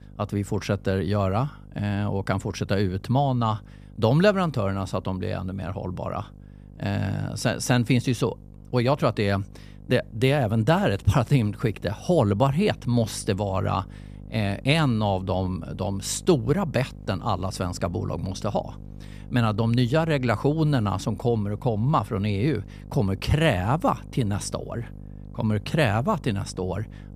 Att vi fortsätter göra eh, och kan fortsätta utmana de leverantörerna så att de blir ännu mer hållbara. Eh, sen, sen finns det ju så, och jag tror att det är, det, det är även där ett paradigmskikte. Hållbarhet måste vara eh, en av de, de stora betten alla svenska bolag måste ha. Men att de nya regulationerna som kommer att komma från EU kommer, att kräva, till nästa år, kommer att kräva till nästa år